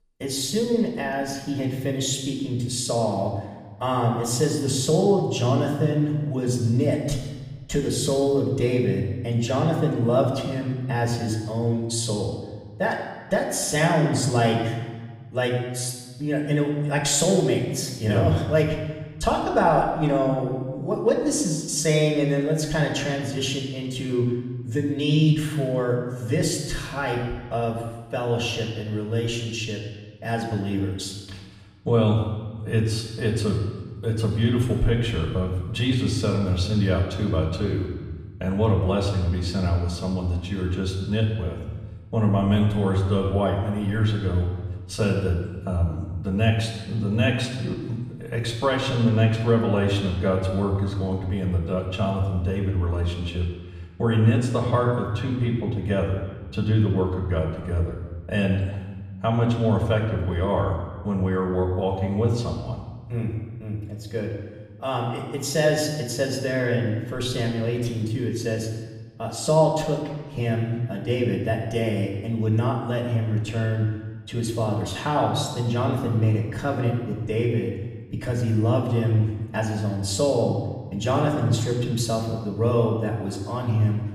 as soon as he had finished speaking to Saul, um, it says the soul of Jonathan was knit. To the soul of David, and Jonathan loved him as his own soul. That that sounds like, like you know, in a, like soulmates. You know, yeah. like talk about you know what what this is saying, and then let's kind of transition into the need for this type of fellowship and relationship as believers. Well, it's it's a. It's a beautiful picture of Jesus said, "I'm going to send you out two by two, and what a blessing to be sent out with someone that you are just knit with. One of my mentors, Doug White, many years ago said that um, the next the next expression, the next revelation of God's work is going to be in the Duck, Jonathan David relationship where he knits the heart of two people together to do the work of God together, and how much more effective we are when we are w- walking with someone hmm. Hmm, that's good. Um, it, it says it says there in First Samuel 18 eighteen two. It says, uh, Saul took him, uh, David, that day, and would not let him return to his father's house. Then Jonathan made a covenant with David because he loved him as his own soul. And Jonathan stripped himself of the robe that was on him